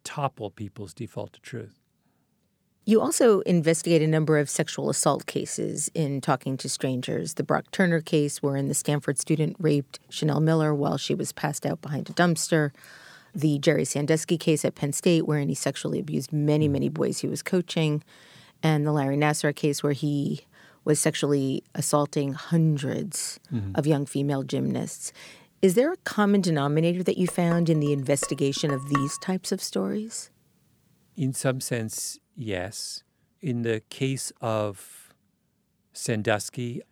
topple people's default to truth. you also investigate a number of sexual assault cases in talking to strangers the brock turner case wherein the stanford student raped chanel miller while she was passed out behind a dumpster. The Jerry Sandusky case at Penn State, wherein he sexually abused many, many boys he was coaching, and the Larry Nassar case, where he was sexually assaulting hundreds mm-hmm. of young female gymnasts. Is there a common denominator that you found in the investigation of these types of stories? In some sense, yes. In the case of Sandusky,